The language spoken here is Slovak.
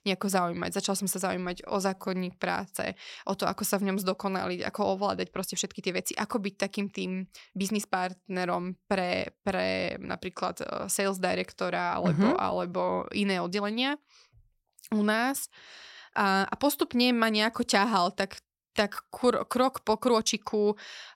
nejako zaujímať. Začala som sa zaujímať o zákonník práce, o to, ako sa v ňom zdokonaliť, ako ovládať proste všetky tie veci, ako byť takým tým biznis partnerom pre, pre napríklad sales direktora alebo, uh-huh. alebo iné oddelenia u nás. A postupne ma nejako ťahal tak, tak krok po kročiku